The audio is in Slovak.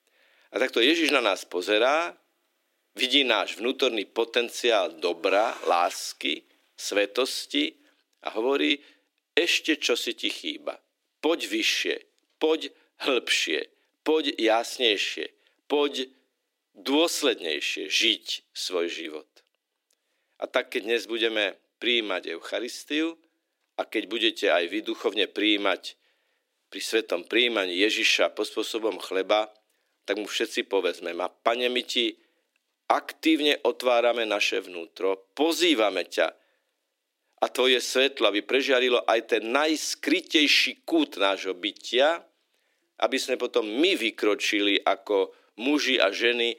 A takto Ježiš na nás pozerá, vidí náš vnútorný potenciál dobra, lásky, svetosti a hovorí, ešte čo si ti chýba. Poď vyššie, poď hĺbšie, poď jasnejšie, poď dôslednejšie žiť svoj život. A tak keď dnes budeme príjmať Eucharistiu a keď budete aj vy duchovne príjmať pri svetom príjmaní Ježiša po spôsobom chleba, tak mu všetci povezme. Ma, pane, my ti aktívne otvárame naše vnútro, pozývame ťa a tvoje svetlo by prežiarilo aj ten najskrytejší kút nášho bytia, aby sme potom my vykročili ako muži a ženy,